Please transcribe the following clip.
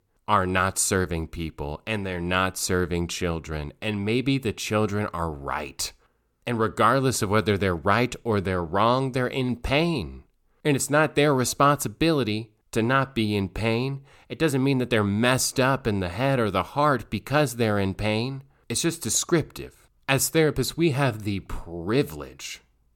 are not serving people and they're not serving children? And maybe the children are right. And regardless of whether they're right or they're wrong, they're in pain. And it's not their responsibility to not be in pain. It doesn't mean that they're messed up in the head or the heart because they're in pain, it's just descriptive. As therapists, we have the privilege,